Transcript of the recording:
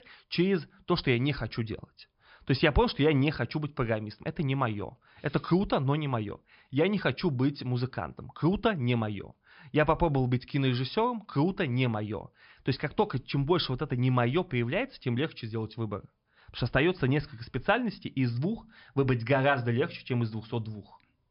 через то, что я не хочу делать. То есть я понял, что я не хочу быть программистом. Это не мое. Это круто, но не мое. Я не хочу быть музыкантом. Круто, не мое. Я попробовал быть кинорежиссером. Круто, не мое. То есть как только, чем больше вот это не мое появляется, тем легче сделать выбор. Потому что остается несколько специальностей, и из двух выбрать гораздо легче, чем из 202.